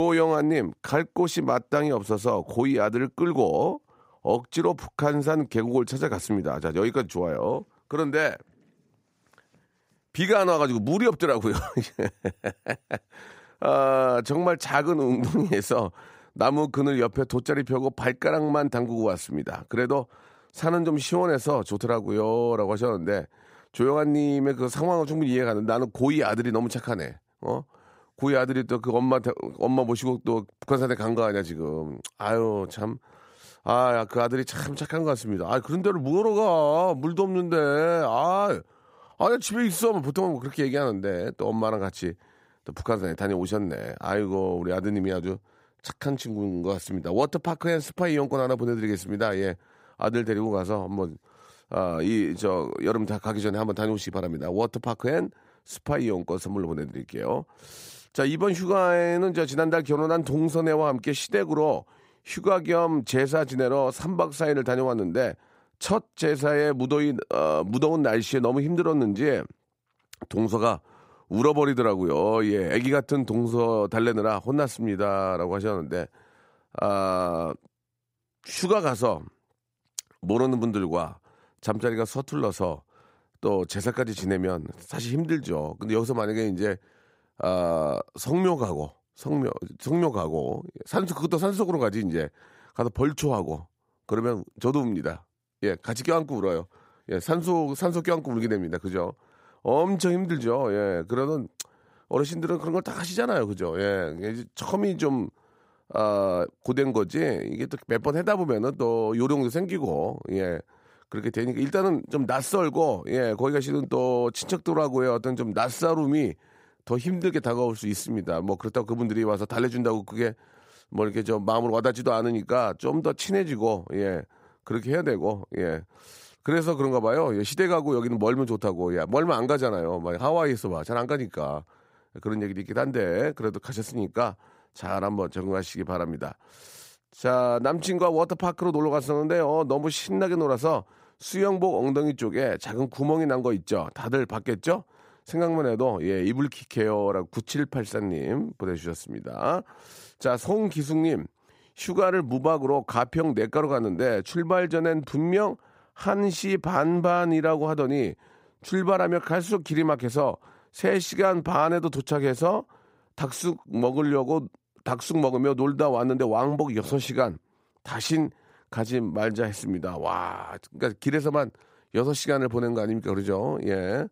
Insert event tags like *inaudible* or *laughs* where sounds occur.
갈 곳이 마땅히 없어서 고이 아들을 끌고 억지로 북한산 계곡을 찾아갔습니다 자 여기까지 좋아요 그런데 비가 안 와가지고 물이 없더라고요 *laughs* 아 정말 작은 웅둥이에서 나무 그늘 옆에 돗자리 펴고 발가락만 담그고 왔습니다. 그래도 산은 좀 시원해서 좋더라고요 라고 하셨는데, 조영아님의 그 상황을 충분히 이해가 안 돼. 나는 고이 아들이 너무 착하네. 어? 고이 아들이 또그 엄마, 엄마 모시고 또 북한산에 간거 아니야, 지금. 아유, 참. 아, 그 아들이 참 착한 것 같습니다. 아, 그런데로 뭐하러 가? 물도 없는데. 아, 아니, 집에 있어. 보통 그렇게 얘기하는데, 또 엄마랑 같이 또 북한산에 다녀오셨네. 아이고, 우리 아드님이 아주. 착한 친구인 것 같습니다. 워터파크 앤 스파 이용권 하나 보내드리겠습니다. 예, 아들 데리고 가서 한번 아이저 어, 여름 다 가기 전에 한번 다녀오시 바랍니다. 워터파크 앤 스파 이용권 선물로 보내드릴게요. 자 이번 휴가에는 저 지난달 결혼한 동서네와 함께 시댁으로 휴가겸 제사 지내러 삼박 사일을 다녀왔는데 첫 제사의 어, 무더운 날씨에 너무 힘들었는지 동서가 울어버리더라고요. 예, 아기 같은 동서 달래느라 혼났습니다. 라고 하셨는데, 아, 휴가 가서 모르는 분들과 잠자리가 서툴러서 또 제사까지 지내면 사실 힘들죠. 근데 여기서 만약에 이제 아, 성묘 가고, 성묘 성묘 가고, 산 산속 그것도 산속으로 가지, 이제 가서 벌초하고 그러면 저도 웁니다 예, 같이 껴안고 울어요. 예, 산속 산소 껴안고 울게 됩니다. 그죠? 엄청 힘들죠. 예. 그러는 어르신들은 그런 걸다 하시잖아요. 그죠. 예. 처음이 좀, 아 고된 거지, 이게 또몇번 해다 보면은 또 요령도 생기고, 예. 그렇게 되니까, 일단은 좀 낯설고, 예. 거기 가시는 또 친척들하고의 어떤 좀 낯사룸이 더 힘들게 다가올 수 있습니다. 뭐 그렇다고 그분들이 와서 달래준다고 그게 뭐 이렇게 좀 마음을 와닿지도 않으니까 좀더 친해지고, 예. 그렇게 해야 되고, 예. 그래서 그런가 봐요. 시대 가고 여기는 멀면 좋다고. 야, 멀면 안 가잖아요. 막 하와이에서 봐. 막 잘안 가니까. 그런 얘기도 있긴 한데, 그래도 가셨으니까 잘한번 적응하시기 바랍니다. 자, 남친과 워터파크로 놀러 갔었는데, 어, 너무 신나게 놀아서 수영복 엉덩이 쪽에 작은 구멍이 난거 있죠? 다들 봤겠죠? 생각만 해도, 예, 이불킥 케요라고 9784님 보내주셨습니다. 자, 송기숙님. 휴가를 무박으로 가평 내가로 갔는데, 출발 전엔 분명 1시 반 반이라고 하더니 출발하며 갈수록 길이 막혀서 3시간 반에도 도착해서 닭숙 먹으려고 닭숙 먹으며 놀다 왔는데 왕복 6시간. 다신 가지 말자 했습니다. 와. 그러니까 길에서만 6시간을 보낸 거 아닙니까? 그러죠. 예.